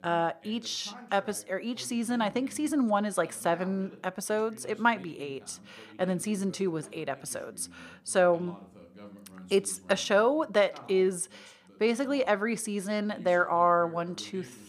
uh, each episode or each season i think season one is like seven episodes it might be eight and then season two was eight episodes so it's a show that is basically every season there are one two